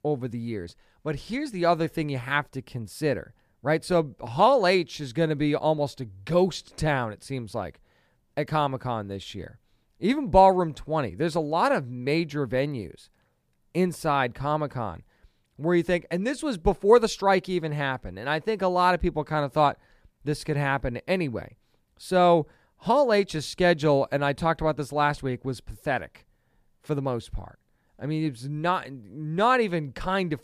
Over the years. But here's the other thing you have to consider, right? So, Hall H is going to be almost a ghost town, it seems like, at Comic Con this year. Even Ballroom 20. There's a lot of major venues inside Comic Con where you think, and this was before the strike even happened. And I think a lot of people kind of thought this could happen anyway. So, Hall H's schedule, and I talked about this last week, was pathetic for the most part i mean it's not not even kind of